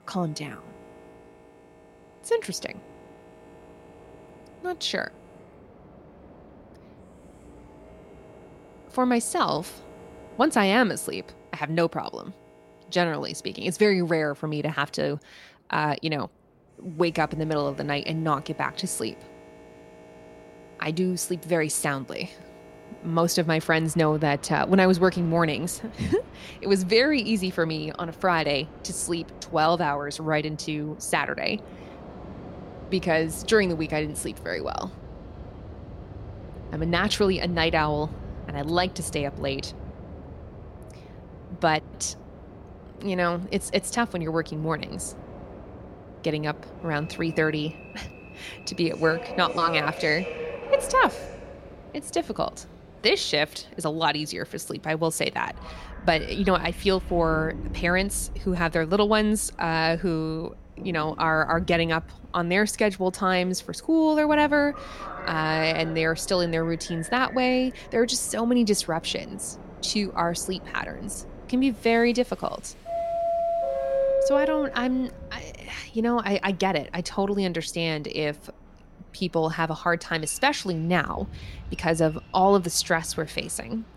calm down. It's interesting not sure for myself once i am asleep i have no problem generally speaking it's very rare for me to have to uh, you know wake up in the middle of the night and not get back to sleep i do sleep very soundly most of my friends know that uh, when i was working mornings it was very easy for me on a friday to sleep 12 hours right into saturday because during the week, I didn't sleep very well. I'm a naturally a night owl and I like to stay up late. But, you know, it's it's tough when you're working mornings. Getting up around 3 30 to be at work not long oh. after, it's tough. It's difficult. This shift is a lot easier for sleep. I will say that. But, you know, I feel for parents who have their little ones uh, who, you know are are getting up on their schedule times for school or whatever uh, and they're still in their routines that way there are just so many disruptions to our sleep patterns it can be very difficult so i don't i'm i you know I, I get it i totally understand if people have a hard time especially now because of all of the stress we're facing